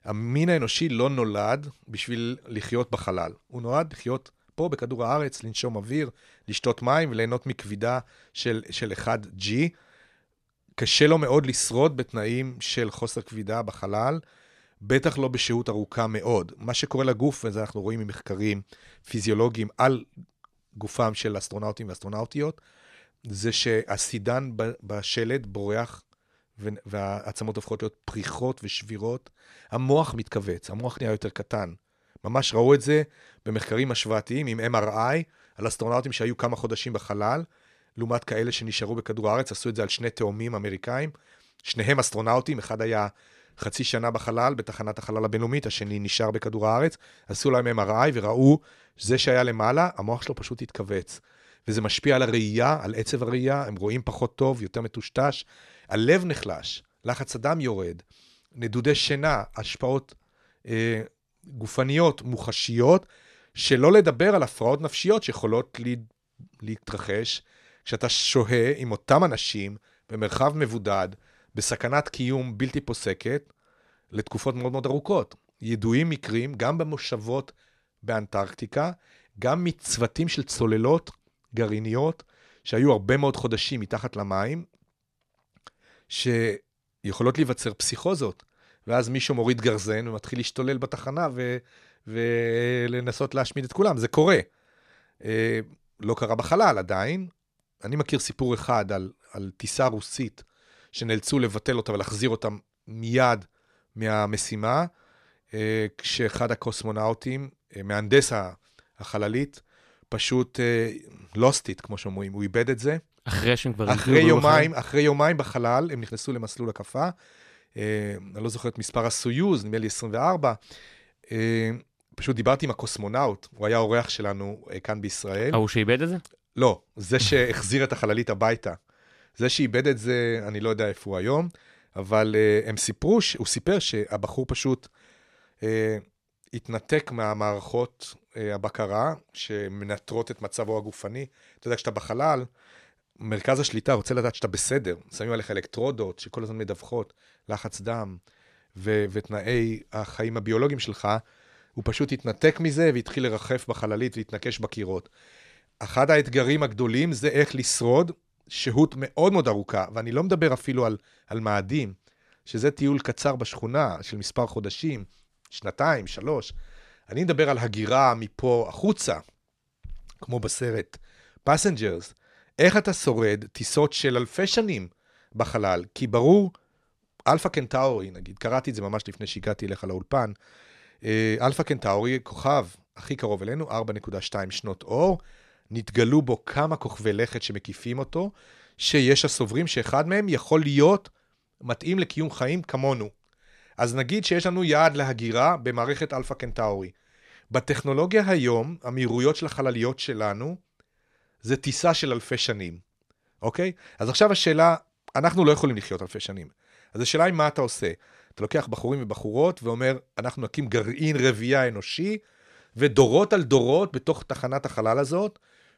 המין האנושי לא נולד בשביל לחיות בחלל, הוא נולד לחיות פה, בכדור הארץ, לנשום אוויר, לשתות מים וליהנות מכבידה של, של 1G. קשה לו מאוד לשרוד בתנאים של חוסר כבידה בחלל, בטח לא בשהות ארוכה מאוד. מה שקורה לגוף, וזה אנחנו רואים ממחקרים פיזיולוגיים, על... גופם של אסטרונאוטים ואסטרונאוטיות, זה שהסידן בשלד בורח והעצמות הופכות להיות פריחות ושבירות. המוח מתכווץ, המוח נהיה יותר קטן. ממש ראו את זה במחקרים השוואתיים עם MRI על אסטרונאוטים שהיו כמה חודשים בחלל, לעומת כאלה שנשארו בכדור הארץ, עשו את זה על שני תאומים אמריקאים. שניהם אסטרונאוטים, אחד היה חצי שנה בחלל, בתחנת החלל הבינלאומית, השני נשאר בכדור הארץ, עשו להם MRI וראו, שזה שהיה למעלה, המוח שלו פשוט התכווץ. וזה משפיע על הראייה, על עצב הראייה, הם רואים פחות טוב, יותר מטושטש, הלב נחלש, לחץ הדם יורד, נדודי שינה, השפעות אה, גופניות, מוחשיות, שלא לדבר על הפרעות נפשיות שיכולות לה, להתרחש, כשאתה שוהה עם אותם אנשים במרחב מבודד, בסכנת קיום בלתי פוסקת לתקופות מאוד מאוד ארוכות. ידועים מקרים, גם במושבות באנטרקטיקה, גם מצוותים של צוללות גרעיניות שהיו הרבה מאוד חודשים מתחת למים, שיכולות להיווצר פסיכוזות, ואז מישהו מוריד גרזן ומתחיל להשתולל בתחנה ולנסות ו- להשמיד את כולם. זה קורה. לא קרה בחלל עדיין. אני מכיר סיפור אחד על טיסה על- רוסית. שנאלצו לבטל אותה ולהחזיר אותה מיד מהמשימה, כשאחד הקוסמונאוטים, מהנדס החללית, פשוט לוסטית, כמו שאומרים, הוא איבד את זה. אחרי שהם כבר... אחרי, אחרי יומיים בחלל, הם נכנסו למסלול הקפה. אני לא זוכר את מספר הסויוז, נדמה לי 24. פשוט דיברתי עם הקוסמונאוט, הוא היה אורח שלנו כאן בישראל. ההוא שאיבד את זה? לא, זה שהחזיר את החללית הביתה. זה שאיבד את זה, אני לא יודע איפה הוא היום, אבל uh, הם סיפרו, הוא סיפר שהבחור פשוט uh, התנתק מהמערכות uh, הבקרה שמנטרות את מצבו הגופני. אתה יודע, כשאתה בחלל, מרכז השליטה רוצה לדעת שאתה בסדר. שמים עליך אלקטרודות שכל הזמן מדווחות, לחץ דם ו- ותנאי החיים הביולוגיים שלך, הוא פשוט התנתק מזה והתחיל לרחף בחללית והתנקש בקירות. אחד האתגרים הגדולים זה איך לשרוד. שהות מאוד מאוד ארוכה, ואני לא מדבר אפילו על, על מאדים, שזה טיול קצר בשכונה של מספר חודשים, שנתיים, שלוש. אני מדבר על הגירה מפה החוצה, כמו בסרט פסנג'רס. איך אתה שורד טיסות של אלפי שנים בחלל? כי ברור, אלפא קנטאורי, נגיד, קראתי את זה ממש לפני שהגעתי אליך לאולפן, אלפא קנטאורי, כוכב הכי קרוב אלינו, 4.2 שנות אור. נתגלו בו כמה כוכבי לכת שמקיפים אותו, שיש הסוברים שאחד מהם יכול להיות מתאים לקיום חיים כמונו. אז נגיד שיש לנו יעד להגירה במערכת אלפא קנטאורי. בטכנולוגיה היום, המהירויות של החלליות שלנו זה טיסה של אלפי שנים, אוקיי? אז עכשיו השאלה, אנחנו לא יכולים לחיות אלפי שנים. אז השאלה היא מה אתה עושה? אתה לוקח בחורים ובחורות ואומר, אנחנו נקים גרעין רביעי האנושי, ודורות על דורות בתוך תחנת החלל הזאת,